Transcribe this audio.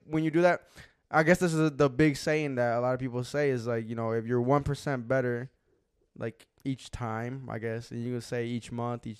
when you do that i guess this is the big saying that a lot of people say is like you know if you're 1% better like each time i guess and you can say each month